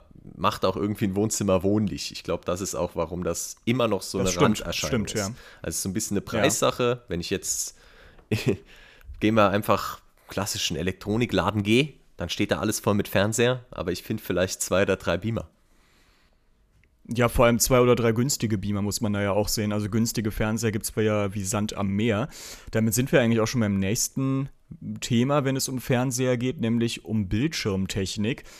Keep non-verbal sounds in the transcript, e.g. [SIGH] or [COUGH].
macht auch irgendwie ein Wohnzimmer wohnlich. Ich glaube, das ist auch, warum das immer noch so das eine stimmt, Randerscheinung erscheint. Stimmt, ist. ja. Also so ein bisschen eine Preissache, ja. wenn ich jetzt. [LAUGHS] Gehen wir einfach klassischen Elektronikladen G, dann steht da alles voll mit Fernseher, aber ich finde vielleicht zwei oder drei Beamer. Ja, vor allem zwei oder drei günstige Beamer, muss man da ja auch sehen. Also günstige Fernseher gibt es ja wie Sand am Meer. Damit sind wir eigentlich auch schon beim nächsten Thema, wenn es um Fernseher geht, nämlich um Bildschirmtechnik.